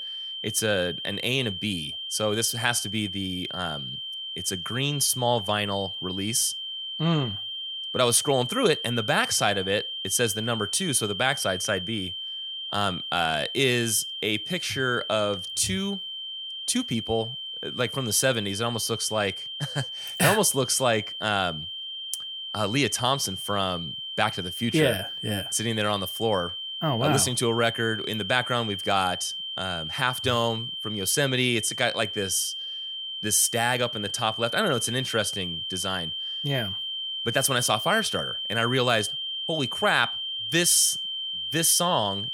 a an a and a b so this has to be the um it's a green small vinyl release. Mm. but I was scrolling through it, and the back side of it it says the number two so the backside side b um uh is a picture of two two people. Like from the seventies, it almost looks like it almost looks like um uh Leah Thompson from Back to the Future. Yeah, yeah. Sitting there on the floor. Oh wow. listening to a record. In the background, we've got um Half Dome from Yosemite. It's got like this this stag up in the top left. I don't know, it's an interesting design. Yeah. But that's when I saw Firestarter and I realized, holy crap, this this song